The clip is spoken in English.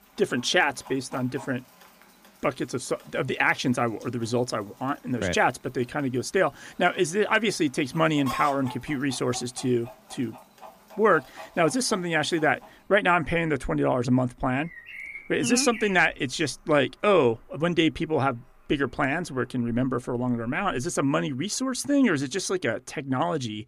different chats based on different buckets of, of the actions I w- or the results I want in those right. chats, but they kind of go stale. Now, is it, obviously, it takes money and power and compute resources to, to work. Now, is this something actually that right now I'm paying the $20 a month plan? Right, mm-hmm. Is this something that it's just like, oh, one day people have bigger plans where it can remember for a longer amount? Is this a money resource thing or is it just like a technology?